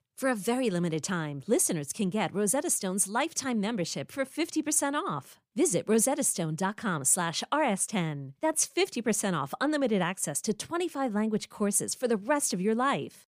for a very limited time listeners can get rosetta stone's lifetime membership for 50% off visit rosettastone.com slash rs10 that's 50% off unlimited access to 25 language courses for the rest of your life